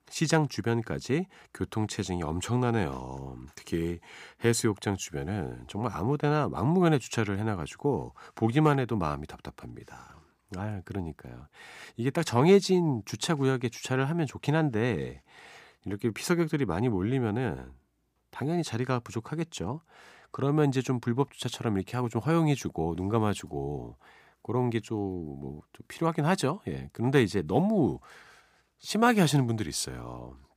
시장 주변까지 교통 체증이 엄청나네요 특히 해수욕장 주변은 정말 아무 데나 막무가내 주차를 해놔가지고 보기만 해도 마음이 답답합니다 아 그러니까요 이게 딱 정해진 주차구역에 주차를 하면 좋긴 한데 이렇게 피서객들이 많이 몰리면은 당연히 자리가 부족하겠죠 그러면 이제 좀 불법주차처럼 이렇게 하고 좀 허용해주고 눈감아주고 그런 게 좀, 뭐, 좀 필요하긴 하죠. 예. 그런데 이제 너무 심하게 하시는 분들이 있어요.